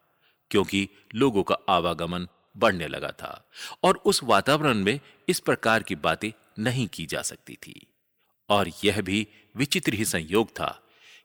क्योंकि लोगों का आवागमन बढ़ने लगा था और उस वातावरण में इस प्रकार की बातें नहीं की जा सकती थी और यह भी विचित्र ही संयोग था